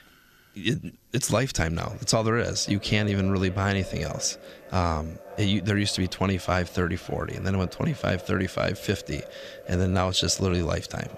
it's lifetime now. That's all there is. You can't even really buy anything else. um it, you, there used to be 25, 30, 40, and then it went 25, 35, 50. And then now it's just literally lifetime.